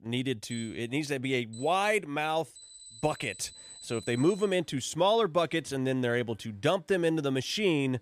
needed to it needs to be a wide mouth bucket. So if they move them into smaller buckets and then they're able to dump them into the machine,